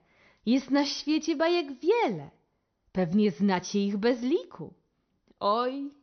jest na świecie bajek wiele. Pewnie znacie ich bez liku. Oj,